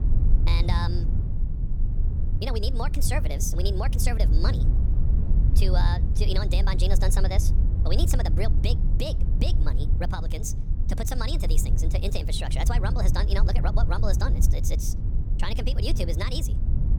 And um, you know, we need more conservatives. And we need more conservative money. To uh, to you know, and Dan Bongino's done some of this, but we need some of the real big, big, big money Republicans. To put some money into these things into into infrastructure. That's why Rumble has done. You know, look at R- what Rumble has done. It's it's it's trying to compete with YouTube is not easy,